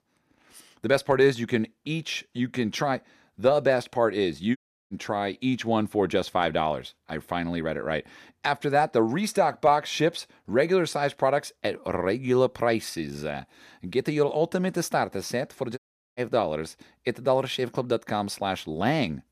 The best part is you can each, you can try. The best part is you try each one for just $5. I finally read it right. After that, the restock box ships regular size products at regular prices. Get to your ultimate starter set for just the DollarShaveClub.com slash Lang.